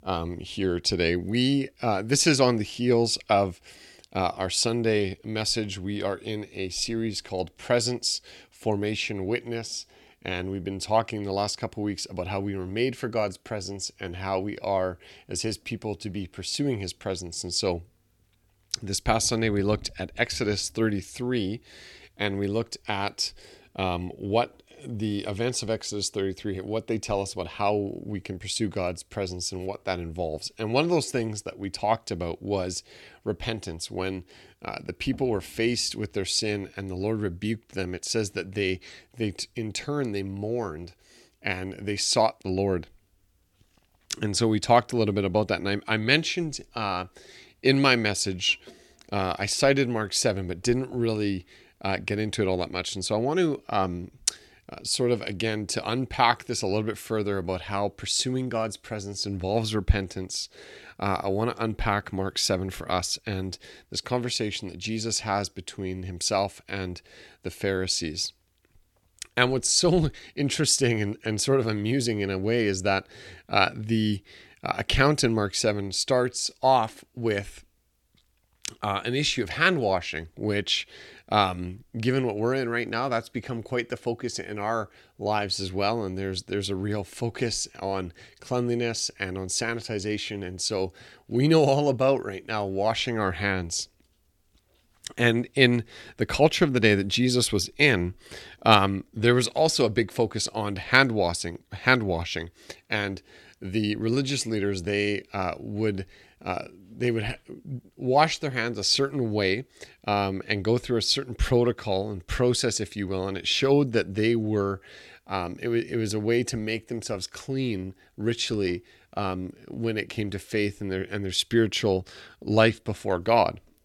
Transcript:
um, here today. We uh, this is on the heels of uh, our Sunday message. We are in a series called Presence Formation Witness, and we've been talking the last couple of weeks about how we were made for God's presence and how we are as His people to be pursuing His presence. And so this past sunday we looked at exodus 33 and we looked at um, what the events of exodus 33 what they tell us about how we can pursue god's presence and what that involves and one of those things that we talked about was repentance when uh, the people were faced with their sin and the lord rebuked them it says that they they in turn they mourned and they sought the lord and so we talked a little bit about that and i, I mentioned uh, in my message, uh, I cited Mark 7, but didn't really uh, get into it all that much. And so I want to um, uh, sort of again to unpack this a little bit further about how pursuing God's presence involves repentance. Uh, I want to unpack Mark 7 for us and this conversation that Jesus has between himself and the Pharisees. And what's so interesting and, and sort of amusing in a way is that uh, the uh, account in Mark seven starts off with uh, an issue of hand washing, which, um, given what we're in right now, that's become quite the focus in our lives as well. And there's there's a real focus on cleanliness and on sanitization, and so we know all about right now washing our hands. And in the culture of the day that Jesus was in, um, there was also a big focus on hand washing. Hand washing, and the religious leaders they uh, would uh, they would ha- wash their hands a certain way um, and go through a certain protocol and process, if you will, and it showed that they were um, it, w- it was a way to make themselves clean ritually um, when it came to faith and their and their spiritual life before God